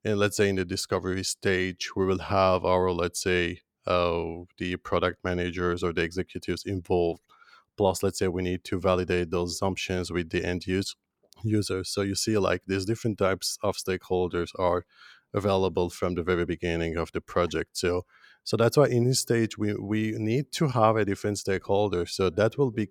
and let's say in the discovery stage we will have our let's say uh, the product managers or the executives involved plus let's say we need to validate those assumptions with the end use, users so you see like these different types of stakeholders are available from the very beginning of the project so so that's why in this stage we, we need to have a different stakeholder. So that will be